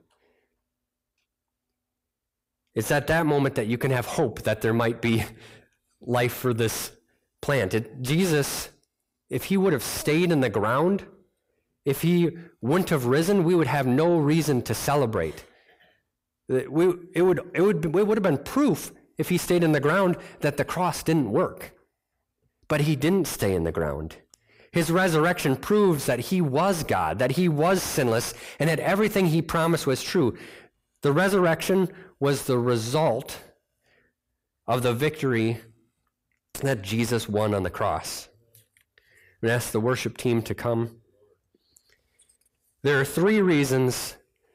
It's at that moment that you can have hope that there might be life for this plant. It, Jesus, if he would have stayed in the ground, if he wouldn't have risen, we would have no reason to celebrate. We, it would it would it would have been proof if he stayed in the ground that the cross didn't work, but he didn't stay in the ground. His resurrection proves that he was God, that he was sinless, and that everything he promised was true. The resurrection was the result of the victory that Jesus won on the cross. I'm going ask the worship team to come. There are three reasons.